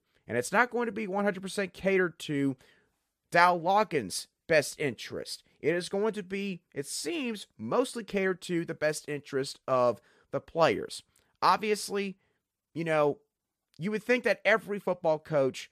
And it's not going to be 100% catered to Dow Logan's best interest. It is going to be, it seems, mostly catered to the best interest of the players. Obviously, you know, you would think that every football coach